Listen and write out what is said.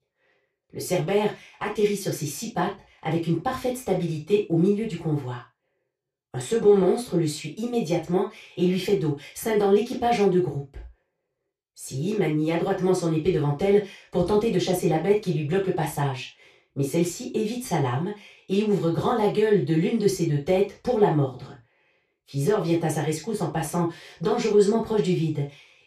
Le cerbère atterrit sur ses six pattes avec une parfaite stabilité au milieu du convoi. Un second monstre le suit immédiatement et lui fait dos, scindant l'équipage en deux groupes. Si, manie adroitement son épée devant elle pour tenter de chasser la bête qui lui bloque le passage. Mais celle-ci évite sa lame et ouvre grand la gueule de l'une de ses deux têtes pour la mordre. Fizor vient à sa rescousse en passant, dangereusement proche du vide,